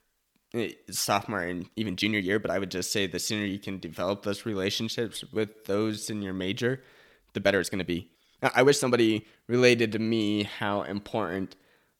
sophomore and even junior year, but I would just say the sooner you can develop those relationships with those in your major, the better it's going to be. Now, I wish somebody related to me how important